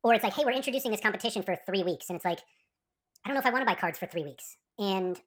or it's like hey we're introducing this competition for 3 weeks and it's like I don't know if I want to buy cards for 3 weeks and